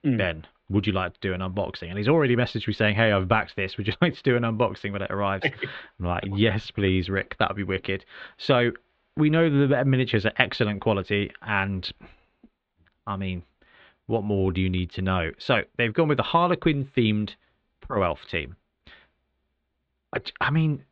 Ben. Would you like to do an unboxing? And he's already messaged me saying, "Hey, I've backed this. Would you like to do an unboxing when it arrives?" I'm like, on, "Yes, please, Rick. That would be wicked." So we know that the miniatures are excellent quality, and I mean, what more do you need to know? So they've gone with a the Harlequin themed Pro Elf team. I, I mean,